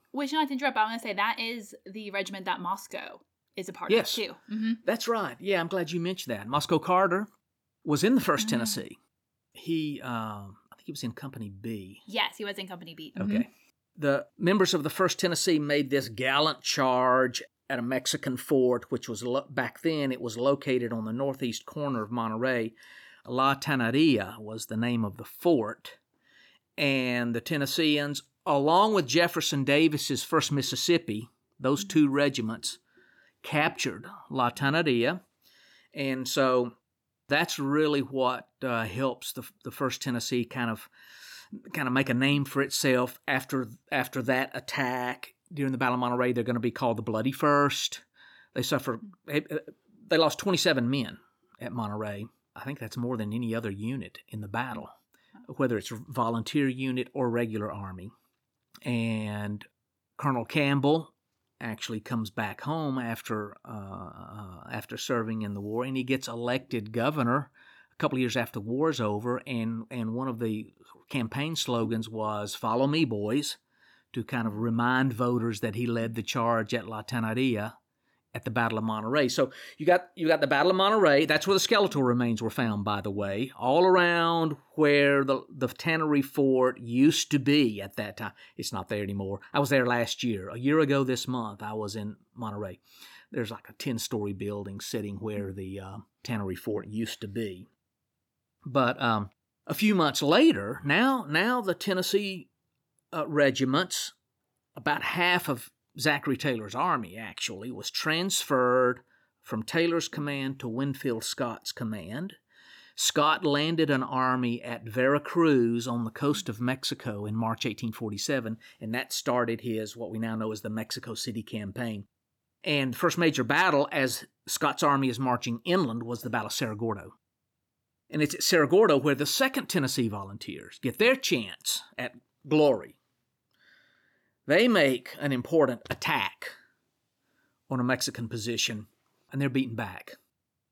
which not to interrupt, I want to say that is the regiment that Moscow is a part yes. of too. Mm-hmm. That's right. Yeah, I'm glad you mentioned that. Moscow Carter was in the First mm-hmm. Tennessee. He, um, I think, he was in Company B. Yes, he was in Company B. Okay. Mm-hmm. The members of the First Tennessee made this gallant charge at a Mexican fort, which was lo- back then it was located on the northeast corner of Monterey. La Tanaría was the name of the fort, and the Tennesseans. Along with Jefferson Davis's First Mississippi, those two regiments captured La Teneria. and so that's really what uh, helps the, the First Tennessee kind of kind of make a name for itself after, after that attack during the Battle of Monterey. They're going to be called the Bloody First. They suffer, they lost twenty seven men at Monterey. I think that's more than any other unit in the battle, whether it's a volunteer unit or regular army and colonel campbell actually comes back home after, uh, uh, after serving in the war and he gets elected governor a couple of years after the war's over and, and one of the campaign slogans was follow me boys to kind of remind voters that he led the charge at la Teneria. At the Battle of Monterey, so you got you got the Battle of Monterey. That's where the skeletal remains were found. By the way, all around where the the Tannery Fort used to be at that time, it's not there anymore. I was there last year, a year ago, this month. I was in Monterey. There's like a ten story building sitting where the uh, Tannery Fort used to be. But um, a few months later, now now the Tennessee uh, regiments, about half of. Zachary Taylor's army actually was transferred from Taylor's command to Winfield Scott's command. Scott landed an army at Veracruz on the coast of Mexico in March 1847, and that started his what we now know as the Mexico City Campaign. And the first major battle as Scott's army is marching inland was the Battle of Cerro Gordo. And it's at Cerro Gordo where the second Tennessee volunteers get their chance at glory. They make an important attack on a Mexican position and they're beaten back.